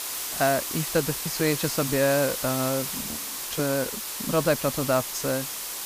i wtedy wpisujecie sobie, czy rodzaj pracodawcy